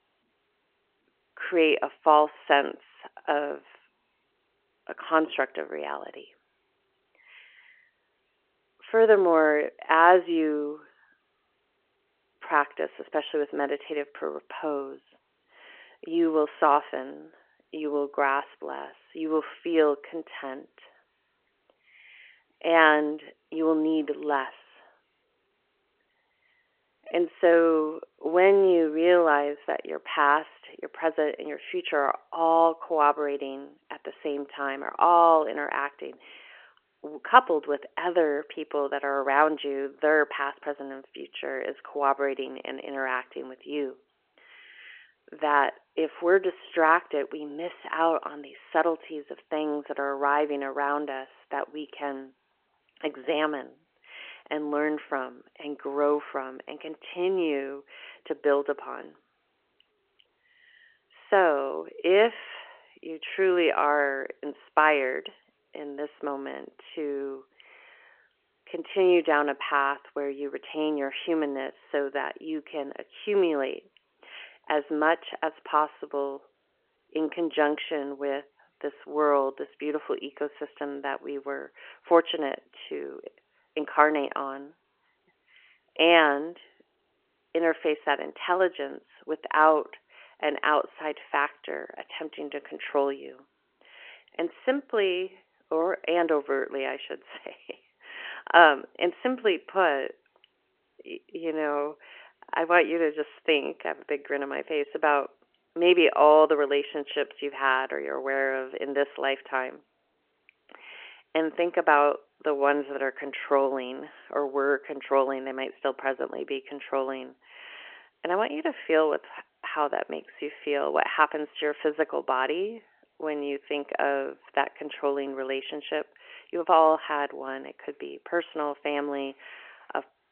create a false sense of a construct of reality. Furthermore, as you practice, especially with meditative repose, you will soften. You will grasp less, you will feel content, and you will need less. And so, when you realize that your past, your present, and your future are all cooperating at the same time, are all interacting, coupled with other people that are around you, their past, present, and future is cooperating and interacting with you. That if we're distracted, we miss out on these subtleties of things that are arriving around us that we can examine and learn from and grow from and continue to build upon. So, if you truly are inspired in this moment to continue down a path where you retain your humanness so that you can accumulate. As much as possible in conjunction with this world, this beautiful ecosystem that we were fortunate to incarnate on, and interface that intelligence without an outside factor attempting to control you. And simply, or and overtly, I should say, um, and simply put, y- you know. I want you to just think, I have a big grin on my face, about maybe all the relationships you've had or you're aware of in this lifetime. And think about the ones that are controlling or were controlling. They might still presently be controlling. And I want you to feel with how that makes you feel, what happens to your physical body when you think of that controlling relationship. You've all had one, it could be personal, family.